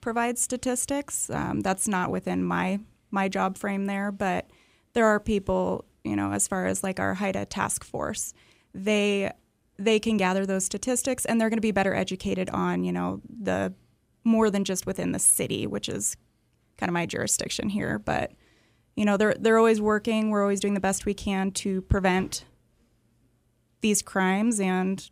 provide statistics um, that's not within my my job frame there but there are people you know as far as like our haida task force they, they can gather those statistics, and they're going to be better educated on you know the more than just within the city, which is kind of my jurisdiction here. But you know they're they're always working. We're always doing the best we can to prevent these crimes and